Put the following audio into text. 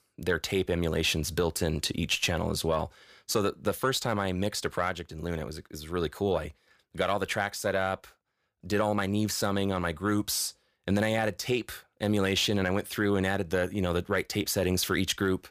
their tape emulations built into each channel as well. So the the first time I mixed a project in Luna it was, it was really cool. I got all the tracks set up, did all my Neve summing on my groups, and then I added tape emulation and I went through and added the you know the right tape settings for each group.